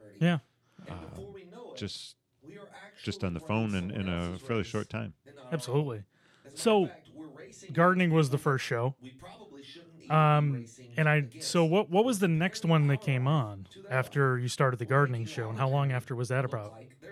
Yeah, uh, just just on the phone and in a fairly short time. Absolutely. So, gardening was the first show. Um, and I so what what was the next one that came on after you started the gardening show, and how long after was that about?